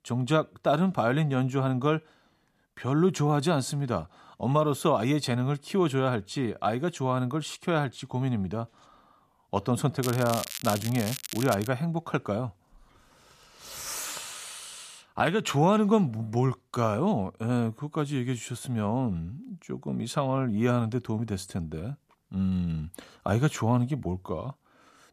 정작 딸은 바이올린 연주하는 걸 별로 좋아하지 않습니다. 엄마로서 아이의 재능을 키워줘야 할지, 아이가 좋아하는 걸 시켜야 할지 고민입니다. 어떤 선택을 해야 나중에 우리 아이가 행복할까요? 아이가 좋아하는 건 뭘까요? 예, 그것까지 얘기해 주셨으면 조금 이 상황을 이해하는데 도움이 됐을 텐데. 음, 아이가 좋아하는 게 뭘까?